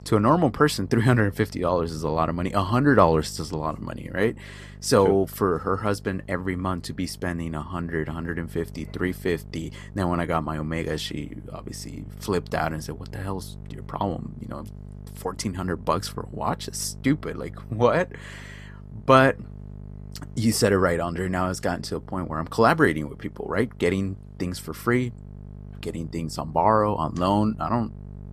to a normal person. $350 is a lot of money. $100 is a lot of money, right? So sure. for her husband every month to be spending a hundred, 150, 350. then when I got my Omega, she obviously flipped out and said, what the hell's your problem? You know, 1400 bucks for a watch is stupid. Like what? But you said it right, Andre. Now it's gotten to a point where I'm collaborating with people, right? Getting things for free, Getting things on borrow, on loan. I don't